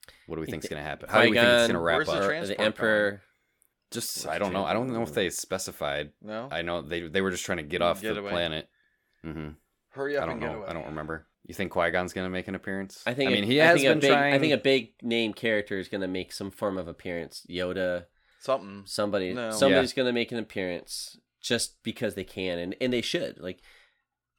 what do we think is going to happen? Hang How do we on, think it's going to wrap the up? Or, or the card. Emperor. Just searching. I don't know. I don't know if they specified. No. I know they. they were just trying to get off get the away. planet. Mm-hmm. Hurry up! I don't and get know. Away. I don't remember. You think Qui Gon's gonna make an appearance? I think. I a, mean, he I has think a big, trying... I think a big name character is gonna make some form of appearance. Yoda. Something. Somebody. No. Somebody's yeah. gonna make an appearance just because they can and, and they should. Like,